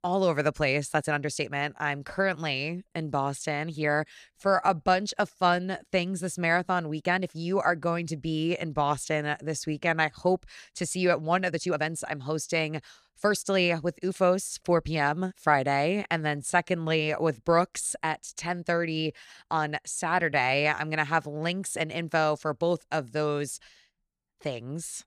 all over the place. That's an understatement. I'm currently in Boston here for a bunch of fun things this marathon weekend. If you are going to be in Boston this weekend, I hope to see you at one of the two events I'm hosting. Firstly, with UFOS, 4 p.m. Friday, and then secondly, with Brooks at 10 30 on Saturday. I'm going to have links and info for both of those things